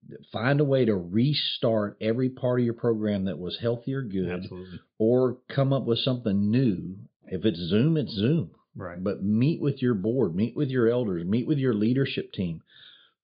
find a way to restart every part of your program that was healthy or good, Absolutely. or come up with something new. If it's Zoom, it's Zoom. Right. But meet with your board, meet with your elders, meet with your leadership team,